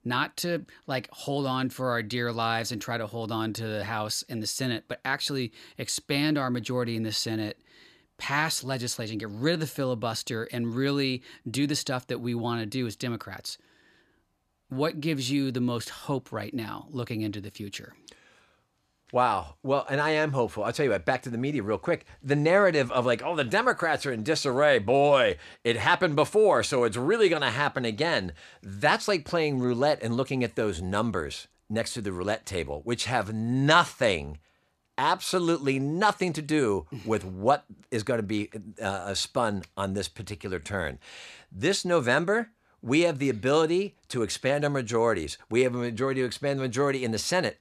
Not to like hold on for our dear lives and try to hold on to the House and the Senate, but actually expand our majority in the Senate, pass legislation, get rid of the filibuster, and really do the stuff that we want to do as Democrats. What gives you the most hope right now looking into the future? Wow. Well, and I am hopeful. I'll tell you what, back to the media real quick. The narrative of like, oh, the Democrats are in disarray. Boy, it happened before. So it's really going to happen again. That's like playing roulette and looking at those numbers next to the roulette table, which have nothing, absolutely nothing to do with what is going to be a uh, spun on this particular turn. This November we have the ability to expand our majorities we have a majority to expand the majority in the senate